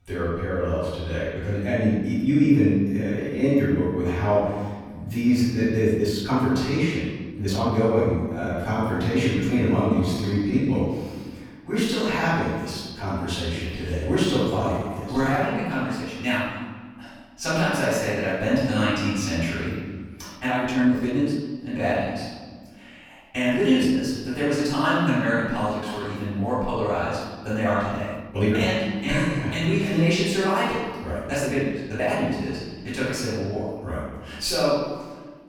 there are parallels today. Because I mean, y- you even uh, end your book with how these the, this, this confrontation, this ongoing uh, confrontation between and among these three people, we're still having this conversation today. We're still fighting this. We're having a conversation now. Sometimes I say that I've been to the 19th century and I return with good news and bad news. And the good news is that there was a time when American politics were even more polarized than they are today. Believe it and, or not. And and and we and the nation survived it. Right. That's the good news. The bad news is it took a civil war. Right. So